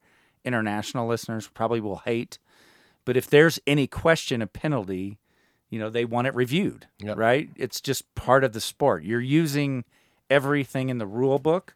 international listeners probably will hate but if there's any question of penalty you know they want it reviewed yep. right It's just part of the sport. you're using everything in the rule book.